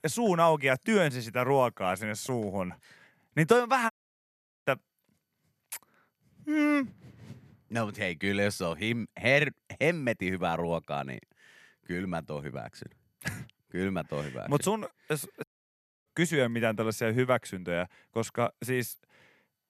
ja suun, auki ja työnsi sitä ruokaa sinne suuhun. Niin toi on vähän että... Mm. No, hei, kyllä jos on him, her, hyvää ruokaa, niin kyllä mä toi hyväksyn. hyväksyn. Mutta sun, kysyä mitään tällaisia hyväksyntöjä, koska siis...